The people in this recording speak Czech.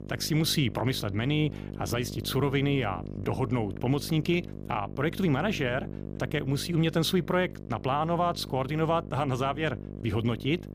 tak si musí promyslet menu a zajistit suroviny a dohodnout pomocníky. A projektový manažer také musí umět ten svůj projekt naplánovat, skoordinovat a na závěr vyhodnotit.